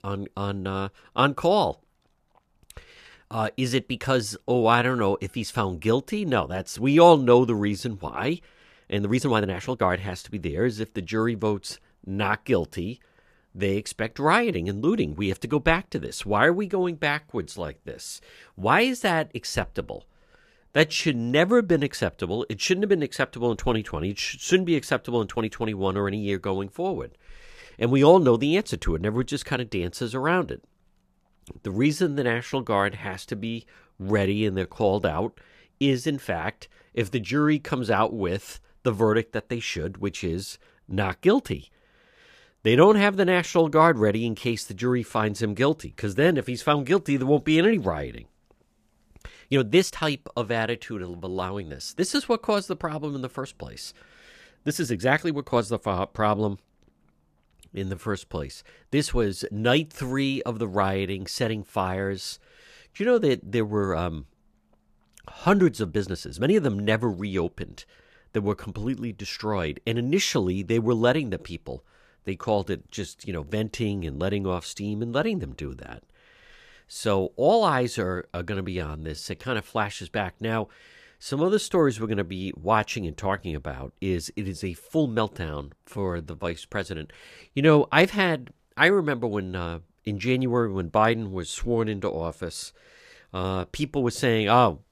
on on uh, on call? Uh, is it because? Oh, I don't know. If he's found guilty, no. That's we all know the reason why. And the reason why the National Guard has to be there is, if the jury votes not guilty, they expect rioting and looting. We have to go back to this. Why are we going backwards like this? Why is that acceptable? That should never have been acceptable. It shouldn't have been acceptable in 2020. It shouldn't be acceptable in 2021 or any year going forward. And we all know the answer to it. Never just kind of dances around it. The reason the National Guard has to be ready and they're called out is, in fact, if the jury comes out with the verdict that they should, which is not guilty, they don't have the national guard ready in case the jury finds him guilty. Cause then, if he's found guilty, there won't be any rioting. You know this type of attitude of allowing this. This is what caused the problem in the first place. This is exactly what caused the fo- problem in the first place. This was night three of the rioting, setting fires. Do you know that there were um. Hundreds of businesses, many of them never reopened, that were completely destroyed. And initially, they were letting the people. They called it just, you know, venting and letting off steam and letting them do that. So all eyes are, are going to be on this. It kind of flashes back. Now, some of the stories we're going to be watching and talking about is it is a full meltdown for the vice president. You know, I've had, I remember when uh, in January when Biden was sworn into office, uh, people were saying, oh,